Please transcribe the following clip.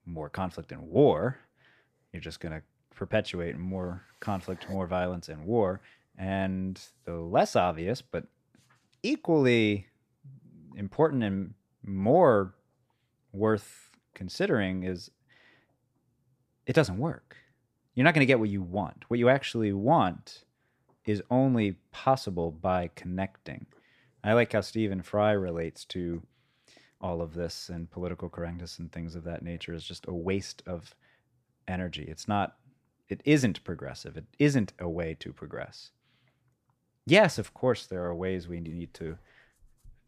more conflict and war. You're just going to perpetuate more conflict, more violence, and war. And the less obvious, but equally, Important and more worth considering is it doesn't work. You're not going to get what you want. What you actually want is only possible by connecting. I like how Stephen Fry relates to all of this and political correctness and things of that nature is just a waste of energy. It's not, it isn't progressive. It isn't a way to progress. Yes, of course, there are ways we need to